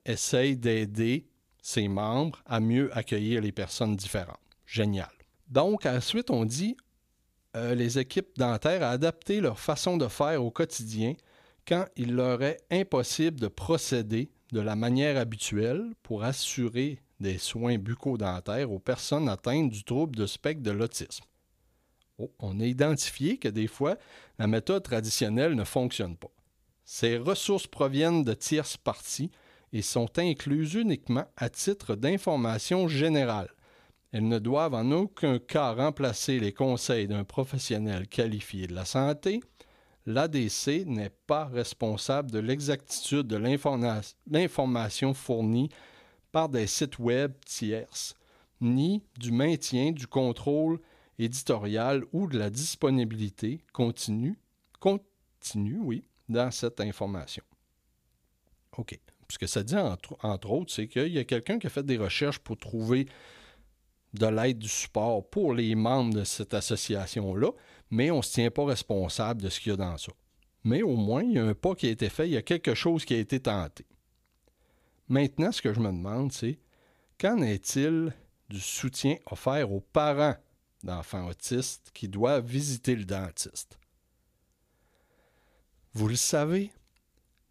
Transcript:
essaye d'aider ses membres à mieux accueillir les personnes différentes. Génial. Donc, ensuite, on dit... Euh, les équipes dentaires à adapter leur façon de faire au quotidien quand il leur est impossible de procéder de la manière habituelle pour assurer des soins bucco-dentaires aux personnes atteintes du trouble de spectre de l'autisme. Oh, on a identifié que des fois, la méthode traditionnelle ne fonctionne pas. Ces ressources proviennent de tierces parties et sont incluses uniquement à titre d'information générale. Elles ne doivent en aucun cas remplacer les conseils d'un professionnel qualifié de la santé. L'ADC n'est pas responsable de l'exactitude de l'informa- l'information fournie par des sites web tierces, ni du maintien du contrôle éditorial ou de la disponibilité continue, continue oui, dans cette information. OK. Ce que ça dit, entre, entre autres, c'est qu'il y a quelqu'un qui a fait des recherches pour trouver. De l'aide, du support pour les membres de cette association-là, mais on ne se tient pas responsable de ce qu'il y a dans ça. Mais au moins, il y a un pas qui a été fait, il y a quelque chose qui a été tenté. Maintenant, ce que je me demande, c'est qu'en est-il du soutien offert aux parents d'enfants autistes qui doivent visiter le dentiste Vous le savez,